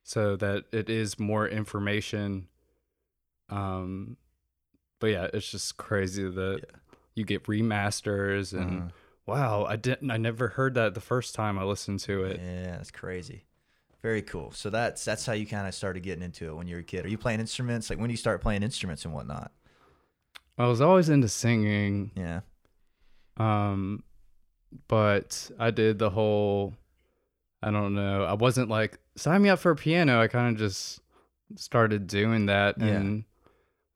so that it is more information um but yeah it's just crazy that yeah. you get remasters uh-huh. and Wow, I didn't I never heard that the first time I listened to it. Yeah, that's crazy. Very cool. So that's that's how you kinda started getting into it when you were a kid. Are you playing instruments? Like when do you start playing instruments and whatnot? I was always into singing. Yeah. Um but I did the whole I don't know, I wasn't like sign me up for a piano. I kind of just started doing that and